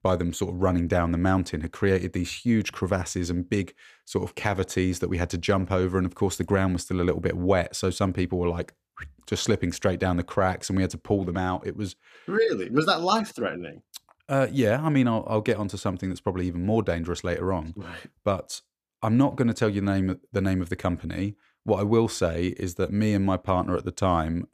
by them sort of running down the mountain had created these huge crevasses and big sort of cavities that we had to jump over. And of course, the ground was still a little bit wet. So, some people were like just slipping straight down the cracks and we had to pull them out. It was. Really? Was that life threatening? Uh, yeah, I mean, I'll, I'll get onto something that's probably even more dangerous later on. Right. But I'm not going to tell you name, the name of the company. What I will say is that me and my partner at the time,